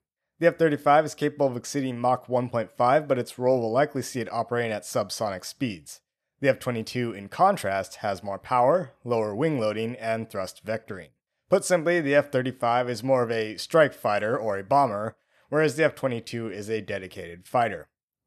The F 35 is capable of exceeding Mach 1.5, but its role will likely see it operating at subsonic speeds. The F 22, in contrast, has more power, lower wing loading, and thrust vectoring. Put simply, the F 35 is more of a strike fighter or a bomber, whereas the F 22 is a dedicated fighter.